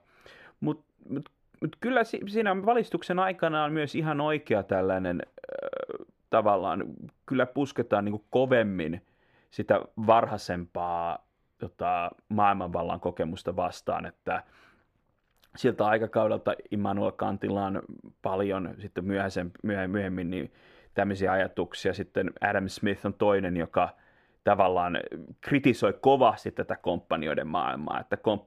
mutta mutta kyllä siinä valistuksen aikana on myös ihan oikea tällainen äh, tavallaan, kyllä pusketaan niin kuin kovemmin sitä varhaisempaa tota, maailmanvallan kokemusta vastaan, että siltä aikakaudelta Immanuel Kantilla on paljon sitten myöhemmin niin tämmöisiä ajatuksia, sitten Adam Smith on toinen, joka tavallaan kritisoi kovasti tätä kompanioiden maailmaa, että